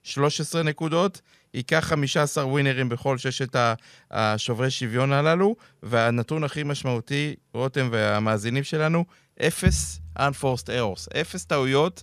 13 נקודות, ייקח 15 ווינרים בכל ששת השוברי שוויון הללו, והנתון הכי משמעותי, רותם והמאזינים שלנו, 0 unforced errors, 0 טעויות,